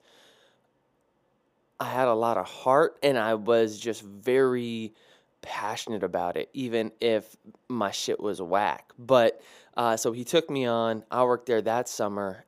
i had a lot of heart and i was just very passionate about it even if my shit was whack but uh, so he took me on i worked there that summer